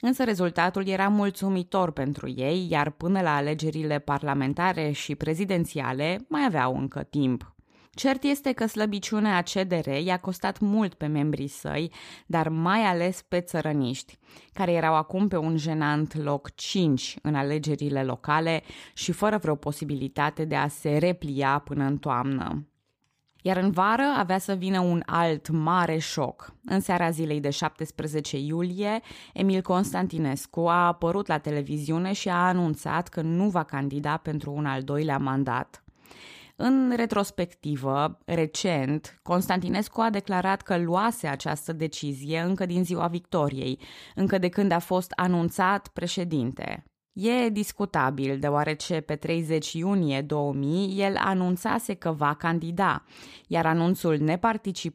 însă rezultatul era mulțumitor pentru ei, iar până la alegerile parlamentare și prezidențiale mai aveau încă timp. Cert este că slăbiciunea CDR i-a costat mult pe membrii săi, dar mai ales pe țărăniști, care erau acum pe un jenant loc 5 în alegerile locale și fără vreo posibilitate de a se replia până în toamnă. Iar în vară avea să vină un alt mare șoc. În seara zilei de 17 iulie, Emil Constantinescu a apărut la televiziune și a anunțat că nu va candida pentru un al doilea mandat. În retrospectivă, recent, Constantinescu a declarat că luase această decizie încă din ziua victoriei, încă de când a fost anunțat președinte. E discutabil, deoarece pe 30 iunie 2000 el anunțase că va candida, iar anunțul